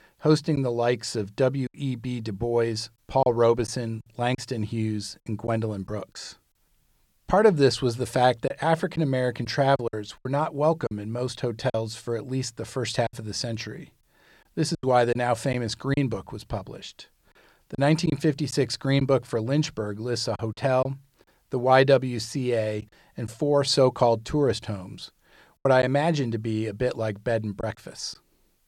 hosting the likes of W.E.B. Du Bois, Paul Robeson, Langston Hughes, and Gwendolyn Brooks. Part of this was the fact that African American travelers were not welcome in most hotels for at least the first half of the century. This is why the now famous Green Book was published. The 1956 Green Book for Lynchburg lists a hotel, the YWCA, and four so called tourist homes. What I imagine to be a bit like bed and breakfast.